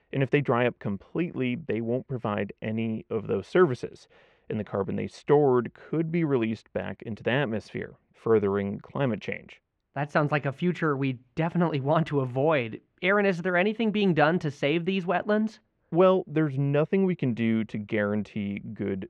And if they dry up completely, they won't provide any of those services. And the carbon they stored could be released back into the atmosphere, furthering climate change. That sounds like a future we definitely want to avoid. Aaron, is there anything being done to save these wetlands? Well, there's nothing we can do to guarantee good